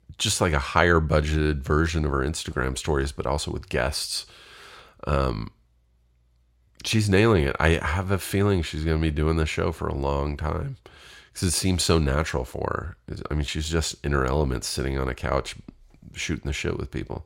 Just like a higher budgeted version of her Instagram stories, but also with guests, um, she's nailing it. I have a feeling she's going to be doing the show for a long time because it seems so natural for her. I mean, she's just in her element, sitting on a couch, shooting the shit with people.